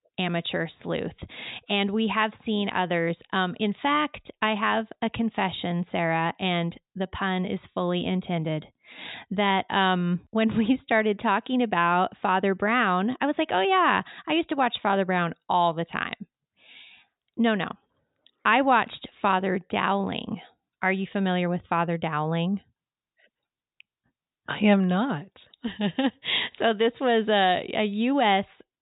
amateur sleuth. And we have seen others. Um, in fact, I have a confession, Sarah, and the pun is fully intended that um, when we started talking about Father Brown, I was like, oh, yeah, I used to watch Father Brown all the time. No, no, I watched Father Dowling. Are you familiar with Father Dowling? i am not so this was a, a us